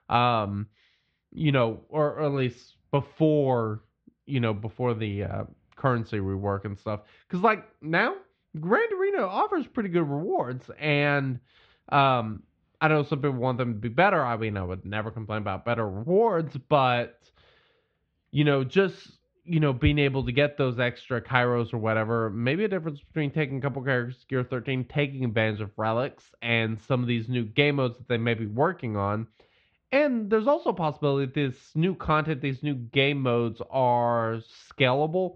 um you know or, or at least before you know before the uh, currency rework and stuff because like now Grand Arena offers pretty good rewards, and um I know some people want them to be better. I mean, I would never complain about better rewards, but you know, just you know, being able to get those extra Kairos or whatever—maybe a difference between taking a couple characters gear thirteen, taking advantage of relics, and some of these new game modes that they may be working on. And there's also a possibility that this new content, these new game modes, are scalable.